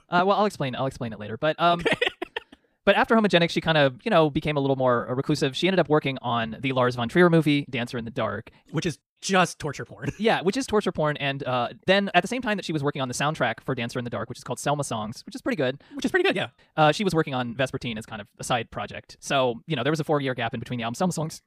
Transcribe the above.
well i'll explain i'll explain it later but um, okay. But after Homogenics, she kind of, you know, became a little more reclusive. She ended up working on the Lars von Trier movie, Dancer in the Dark. Which is just torture porn. Yeah, which is torture porn. And uh, then at the same time that she was working on the soundtrack for Dancer in the Dark, which is called Selma Songs, which is pretty good. Which is pretty good, yeah. Uh she was working on Vespertine as kind of a side project. So, you know, there was a four-year gap in between the album. Some Songs